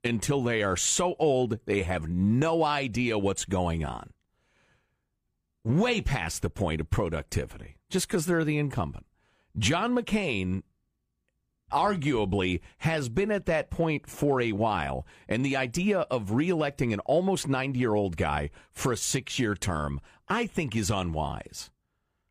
Until they are so old they have no idea what's going on. Way past the point of productivity, just because they're the incumbent. John McCain, arguably, has been at that point for a while, and the idea of reelecting an almost 90 year old guy for a six year term, I think, is unwise.